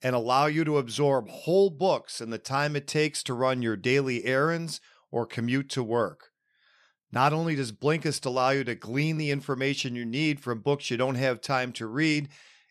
and allow you to absorb whole books in the time it takes to run your daily errands or commute to work. Not only does Blinkist allow you to glean the information you need from books you don't have time to read,